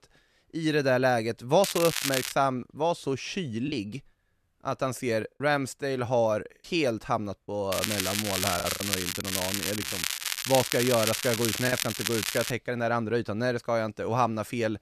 i det där läget, var så uppmärksam, var så kylig att han ser att Ramsdale har helt hamnat på mellanmål här, att han har ju inte någon aning, liksom vad ska jag göra, ska jag gå ut, nej jag ska inte gå ut, ska jag täcka den där andra ytan, nej det ska jag inte, och hamna fel,